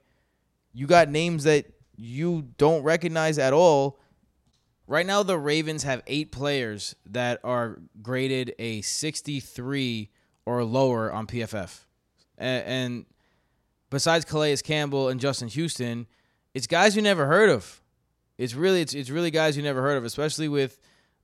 you got names that you don't recognize at all. Right now, the Ravens have eight players that are graded a 63 or lower on PFF. And besides Calais Campbell and Justin Houston, it's guys you never heard of. It's really, it's, it's really guys you never heard of, especially with